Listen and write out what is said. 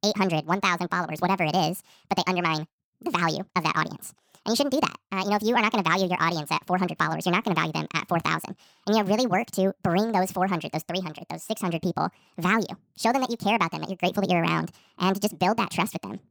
800, 1,000 followers, whatever it is, but they undermine the value of that audience. And you shouldn't do that. Uh, you know, if you are not going to value your audience at 400 followers, you're not going to value them at 4,000. And you know, really work to bring those 400, those 300, those 600 people value. Show them that you care about them, that you're grateful that you're around, and just build that trust with them.